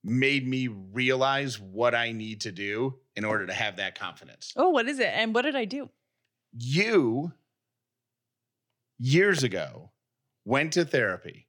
Made me realize what I need to do in order to have that confidence. Oh, what is it? And what did I do? You, years ago, went to therapy